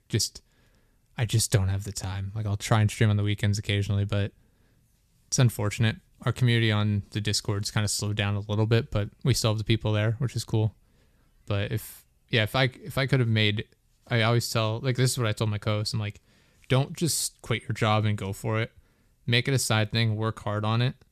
I just I just don't have the time. Like I'll try and stream on the weekends occasionally, but it's unfortunate. Our community on the Discord's kind of slowed down a little bit, but we still have the people there, which is cool. But if yeah, if I if I could have made I always tell like this is what I told my co host I'm like, don't just quit your job and go for it. Make it a side thing, work hard on it.